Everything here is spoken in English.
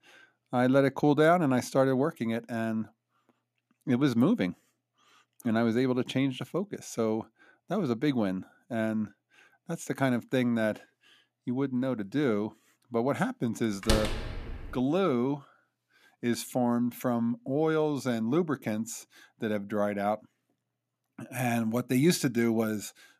I let it cool down and I started working it, and it was moving and I was able to change the focus. So that was a big win. And that's the kind of thing that you wouldn't know to do. But what happens is the glue is formed from oils and lubricants that have dried out. And what they used to do was